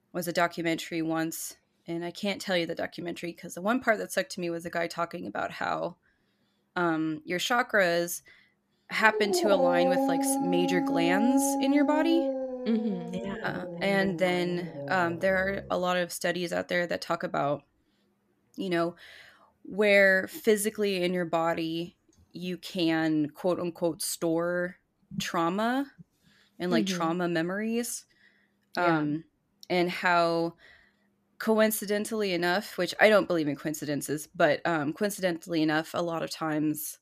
was a documentary once and i can't tell you the documentary because the one part that stuck to me was a guy talking about how um your chakras happen to align with like major glands in your body hmm yeah. yeah and then um there are a lot of studies out there that talk about you know, where physically in your body you can quote unquote store trauma and like mm-hmm. trauma memories. Yeah. Um, and how coincidentally enough, which I don't believe in coincidences, but um, coincidentally enough, a lot of times